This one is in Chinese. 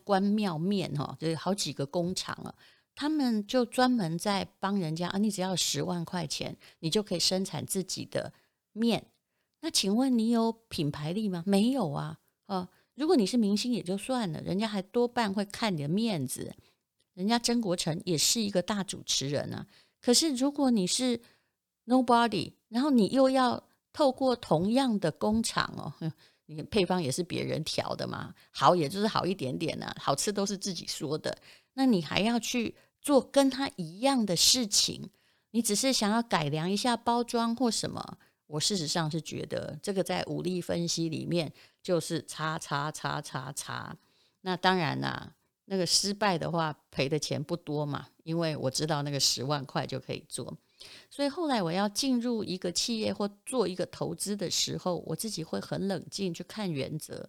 关庙面哈、哦，就是好几个工厂啊，他们就专门在帮人家啊，你只要有十万块钱，你就可以生产自己的面。那请问你有品牌力吗？没有啊，啊，如果你是明星也就算了，人家还多半会看你的面子。人家曾国城也是一个大主持人啊，可是如果你是 nobody，然后你又要透过同样的工厂哦。配方也是别人调的嘛，好也就是好一点点呢，好吃都是自己说的。那你还要去做跟他一样的事情，你只是想要改良一下包装或什么。我事实上是觉得这个在武力分析里面就是差差差差差。那当然啦，那个失败的话赔的钱不多嘛，因为我知道那个十万块就可以做。所以后来我要进入一个企业或做一个投资的时候，我自己会很冷静去看原则